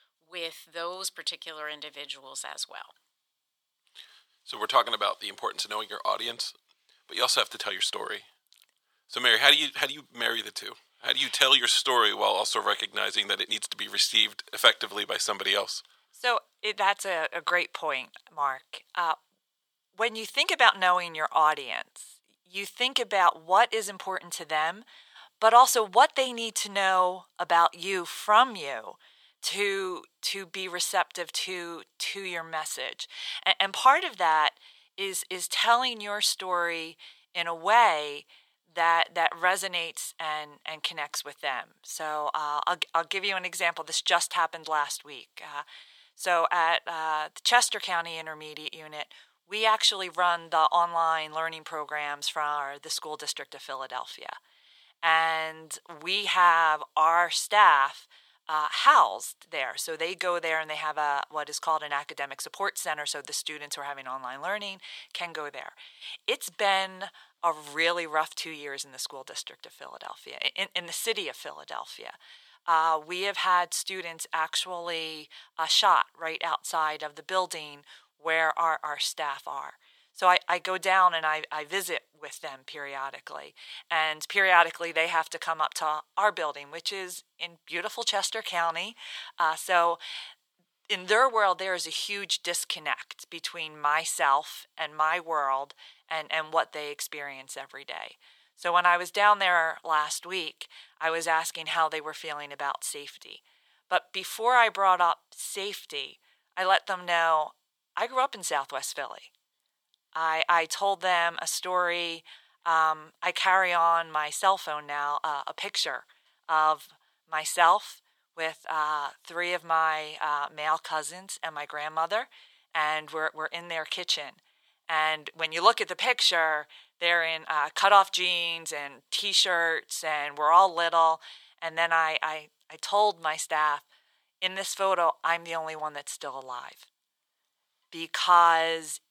with those particular individuals as well so we're talking about the importance of knowing your audience but you also have to tell your story so mary how do you how do you marry the two how do you tell your story while also recognizing that it needs to be received effectively by somebody else so it, that's a, a great point mark uh, when you think about knowing your audience you think about what is important to them, but also what they need to know about you from you to to be receptive to to your message. And, and part of that is is telling your story in a way that that resonates and and connects with them. So uh, i'll I'll give you an example. This just happened last week. Uh, so at uh, the Chester County Intermediate Unit, we actually run the online learning programs for our, the School District of Philadelphia. And we have our staff uh, housed there. So they go there and they have a what is called an academic support center. So the students who are having online learning can go there. It's been a really rough two years in the School District of Philadelphia, in, in the city of Philadelphia. Uh, we have had students actually uh, shot right outside of the building where our, our staff are so i, I go down and I, I visit with them periodically and periodically they have to come up to our building which is in beautiful chester county uh, so in their world there is a huge disconnect between myself and my world and, and what they experience every day so when i was down there last week i was asking how they were feeling about safety but before i brought up safety i let them know I grew up in Southwest Philly. I, I told them a story. Um, I carry on my cell phone now uh, a picture of myself with uh, three of my uh, male cousins and my grandmother, and we're, we're in their kitchen. And when you look at the picture, they're in uh, cutoff jeans and t shirts, and we're all little. And then I, I, I told my staff in this photo, I'm the only one that's still alive. Because